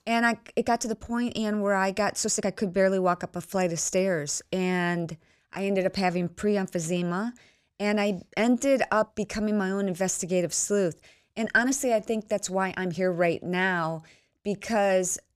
and i it got to the point point, and where i got so sick i could barely walk up a flight of stairs and i ended up having pre-emphysema and i ended up becoming my own investigative sleuth and honestly i think that's why i'm here right now because